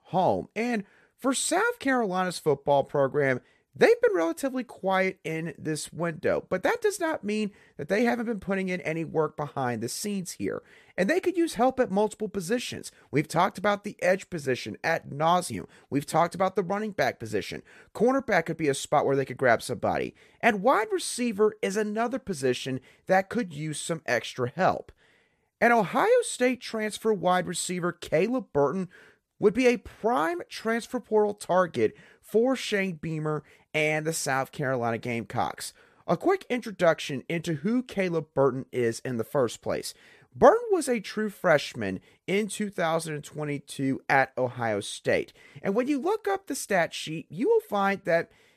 home. And for South Carolina's football program they've been relatively quiet in this window but that does not mean that they haven't been putting in any work behind the scenes here and they could use help at multiple positions we've talked about the edge position at nauseum we've talked about the running back position cornerback could be a spot where they could grab somebody and wide receiver is another position that could use some extra help an ohio state transfer wide receiver caleb burton would be a prime transfer portal target for Shane Beamer and the South Carolina Gamecocks. A quick introduction into who Caleb Burton is in the first place. Burton was a true freshman in 2022 at Ohio State. And when you look up the stat sheet, you will find that